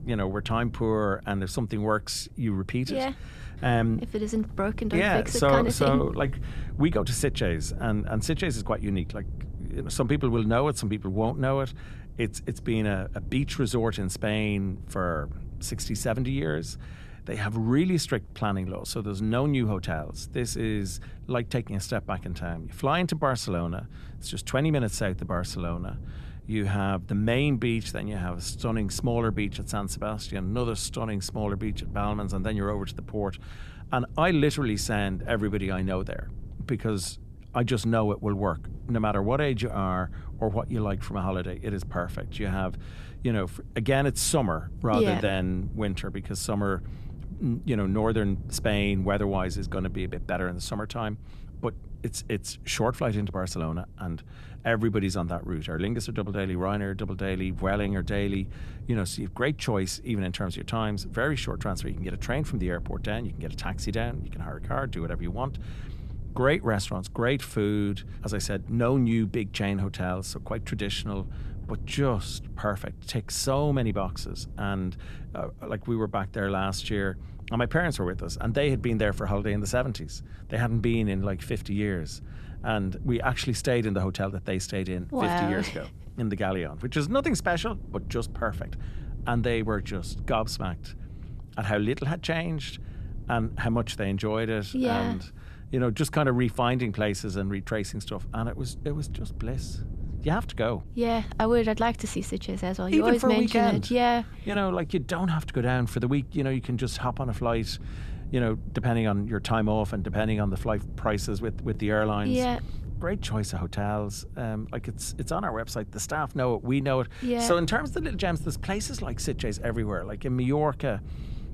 you know we're time poor, and if something works, you repeat it. Yeah. Um, if it isn't broken, don't yeah, fix so, it. Yeah. Kind of so so like we go to Sitges, and and Sitges is quite unique. Like you know, some people will know it, some people won't know it. It's, it's been a, a beach resort in Spain for 60, 70 years. They have really strict planning laws. So there's no new hotels. This is like taking a step back in time. You fly into Barcelona, it's just 20 minutes south of Barcelona. You have the main beach, then you have a stunning, smaller beach at San Sebastian, another stunning, smaller beach at Balmans, and then you're over to the port. And I literally send everybody I know there because I just know it will work. No matter what age you are or what you like from a holiday, it is perfect. You have, you know, again it's summer rather yeah. than winter because summer, you know, northern Spain weather-wise is going to be a bit better in the summertime. But it's it's short flight into Barcelona and everybody's on that route: Aer Lingus or double daily, Ryanair double daily, Welling or daily. You know, so you have great choice even in terms of your times. Very short transfer. You can get a train from the airport down. You can get a taxi down. You can hire a car. Do whatever you want. Great restaurants, great food. As I said, no new big chain hotels, so quite traditional, but just perfect. Takes so many boxes. And uh, like we were back there last year and my parents were with us and they had been there for a holiday in the 70s. They hadn't been in like 50 years. And we actually stayed in the hotel that they stayed in wow. 50 years ago in the Galleon, which is nothing special, but just perfect. And they were just gobsmacked at how little had changed and how much they enjoyed it yeah. and you know just kind of refining places and retracing stuff and it was it was just bliss. You have to go. Yeah, I would I'd like to see Sitges as well. You Even always make it. Yeah. You know like you don't have to go down for the week, you know you can just hop on a flight, you know, depending on your time off and depending on the flight prices with with the airlines. Yeah. Great choice of hotels. Um like it's it's on our website. The staff know it, we know it. Yeah. So in terms of the little gems there's places like Sitges everywhere like in Mallorca